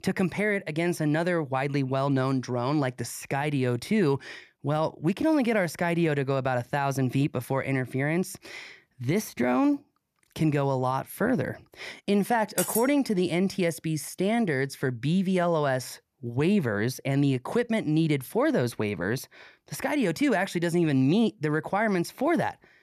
To compare it against another widely well-known drone like the SkyDio 2, well, we can only get our SkyDio to go about a thousand feet before interference. This drone can go a lot further in fact according to the ntsb standards for bvlos waivers and the equipment needed for those waivers the skydio 2 actually doesn't even meet the requirements for that